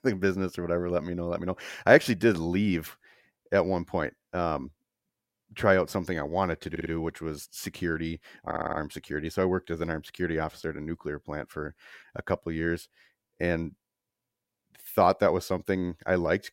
the business or whatever let me know let me know i actually did leave at one point um try out something i wanted to do which was security armed security so i worked as an armed security officer at a nuclear plant for a couple of years and Thought that was something I liked,